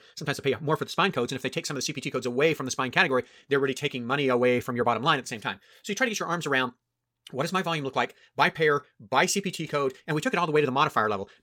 Sometimes they pay more for the spine codes, and if they take some of the CPT codes away from the spine category, they're really taking money away from your bottom line at the same time. So you try to get your arms around. What does my volume look like by pair, by CPT code? And we took it all the way to the modifier level